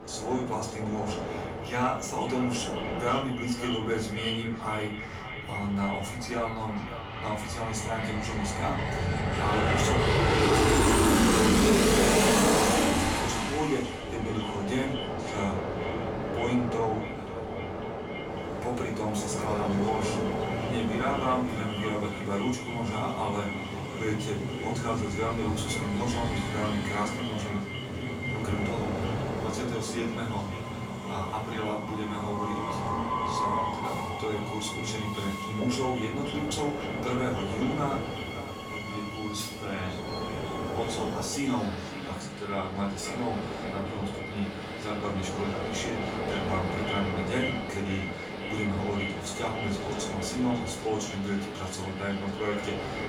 svoj vlastný nôž. Ja sa o tom už veľmi v blízkej dobe zmiením aj na, na oficiálnej stránke Mužomeská, ale už som o tom hovoril aj v uzavretej skupine Muža Mestská. O čo pôjde, jednoducho deň za pointov, popri tom si skladám nož, nevyrábam, budeme vyrábať iba rúčku noža, ale budete odchádzať s veľmi luxusným nožom, s veľmi krásnym nožom. Okrem toho, 27. apríla budeme hovoriť, za, teda to je kurz určený pre mužov, jednotlivcov, 1. júna to bude kurz pre otcov a synov, ak, teda, ak máte synov na druhom stupni základnej školy a vyššie, tak vám pripravíme deň, kedy budeme hovoriť o vzťahu medzi otcom a synom a spoločne budete pracovať na jednom projekte.